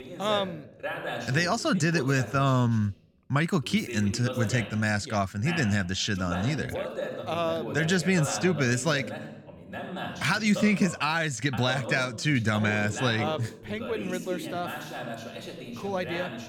and They also did it with um Michael Keaton to, would take the mask yeah. off and he didn't have the shit on either. Exactly. Um, they're just being stupid. It's like. How do you think his eyes get blacked out too, dumbass? Like uh, penguin Riddler stuff. Cool idea,